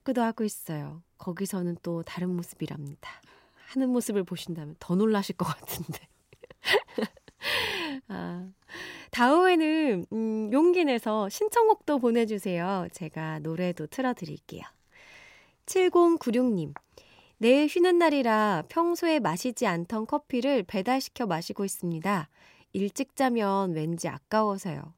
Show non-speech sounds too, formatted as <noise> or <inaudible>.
하고 있어요. 거기서는 또 다른 모습이랍니다. 하는 모습을 보신다면 더 놀라실 것 같은데. <laughs> 아 <laughs> 다음에는 음 용기 내서 신청곡도 보내주세요 제가 노래도 틀어드릴게요 7096님 내일 쉬는 날이라 평소에 마시지 않던 커피를 배달시켜 마시고 있습니다 일찍 자면 왠지 아까워서요